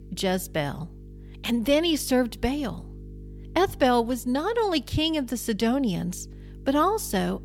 Jezebel. And then he served Baal. Ethbel was not only king of the Sidonians, but also